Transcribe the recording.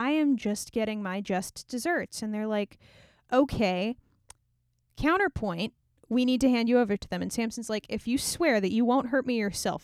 I am just getting my just desserts. And they're like, Okay. Counterpoint. We need to hand you over to them. And Samson's like, If you swear that you won't hurt me yourself,